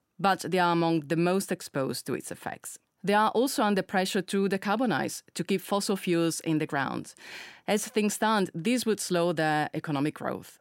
but they are among the most exposed to its effects they are also under pressure to decarbonize to keep fossil fuels in the ground as things stand this would slow their economic growth